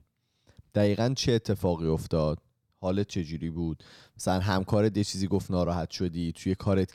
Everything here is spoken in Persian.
دقیقا چه اتفاقی افتاد حالت چجوری بود مثلا همکارت یه چیزی گفت ناراحت شدی توی کارت